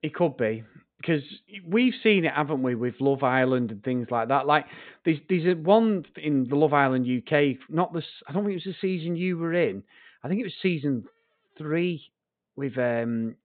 It could be. Because we've seen it, haven't we, with Love Island and things like that. Like, there's, there's a one in the Love Island UK, not this, I don't think it was the season you were in. I think it was season three with um,